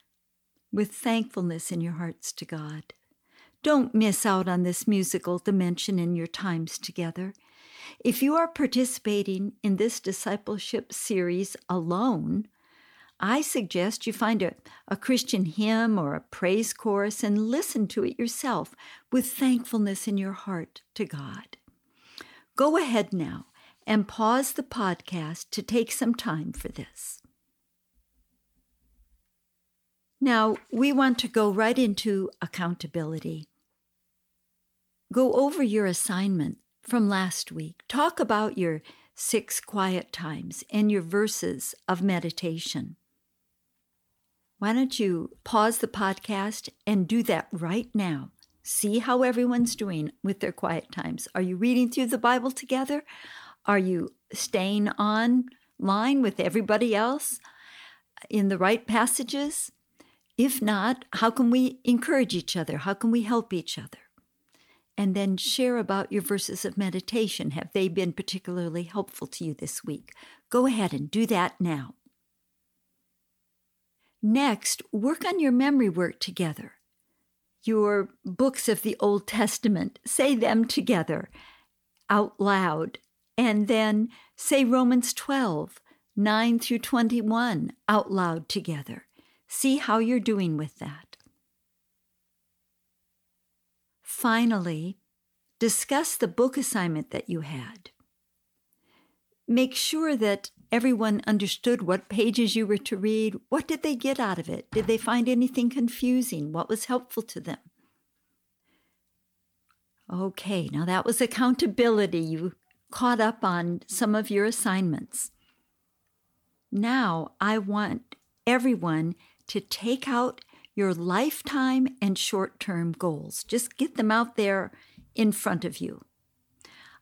with thankfulness in your hearts to God. Don't miss out on this musical dimension in your times together. If you are participating in this discipleship series alone, I suggest you find a, a Christian hymn or a praise chorus and listen to it yourself with thankfulness in your heart to God. Go ahead now and pause the podcast to take some time for this. Now, we want to go right into accountability. Go over your assignment from last week. Talk about your 6 quiet times and your verses of meditation. Why don't you pause the podcast and do that right now? See how everyone's doing with their quiet times. Are you reading through the Bible together? Are you staying on line with everybody else in the right passages? If not, how can we encourage each other? How can we help each other? And then share about your verses of meditation. Have they been particularly helpful to you this week? Go ahead and do that now. Next, work on your memory work together. Your books of the Old Testament, say them together out loud. And then say Romans 12, 9 through 21 out loud together. See how you're doing with that. Finally, discuss the book assignment that you had. Make sure that everyone understood what pages you were to read. What did they get out of it? Did they find anything confusing? What was helpful to them? Okay, now that was accountability. You caught up on some of your assignments. Now I want everyone. To take out your lifetime and short term goals. Just get them out there in front of you.